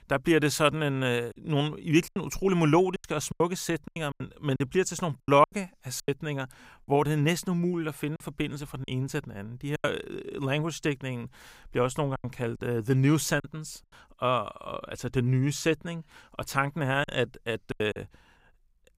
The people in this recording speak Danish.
der bliver det sådan en, øh, nogle virkelig utrolig melodiske og smukke sætninger, men, men det bliver til sådan nogle blokke af sætninger, hvor det er næsten umuligt at finde en forbindelse fra den ene til den anden. De her uh, language dækningen bliver også nogle gange kaldt uh, the new sentence, og, og, altså den nye sætning, og tanken er, at, at,